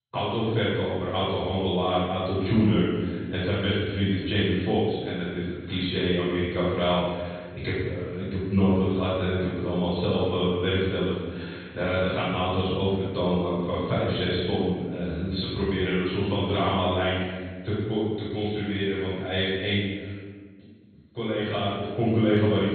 autoverkoper, autohandelaar, autotuner. En zijn beste vriend is Jamie Fox. En dat is het cliché Amerika-verhaal. Ik heb, uh, ik heb nooit wat gehad. Hè. Ik heb het allemaal zelf uh, bewerkstelligd. Uh, er gaan auto's over de toonbank van 5, 6 ton. Uh, ze proberen een soort van drama-lijn te, ko- te construeren. Want hij heeft één. Collega of kon collega waar hij